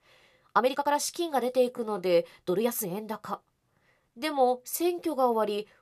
アメリカから資金が出ていくのでドル安円高でも選挙が終わり